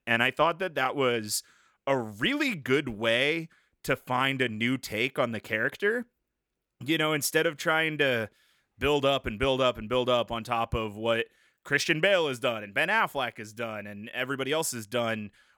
And I thought that that was a really good way to find a new take on the character. You know, instead of trying to build up and build up and build up on top of what Christian Bale has done and Ben Affleck has done and everybody else has done,